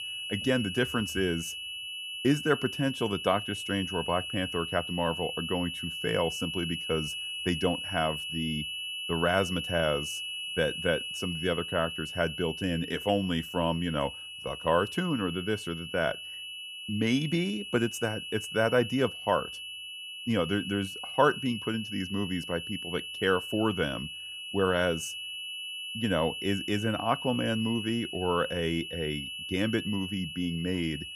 again. The difference is: is there potential that Doctor Strange or Black Panther or Captain Marvel are going to fail simply because they don't have the the razzmatazz that that some of the other characters had built in, if only from you know the cartoon or the this or the that? Maybe, but it's that it's that idea of heart. You know, there, there's heart being put into these movies by people that care for them, whereas. You know, is, is an Aquaman movie or a, a Gambit movie being made